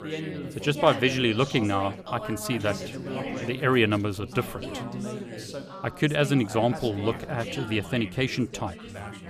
So, just by visually looking now, I can see that. The area numbers are different. I could, as an example, look at the authentication type.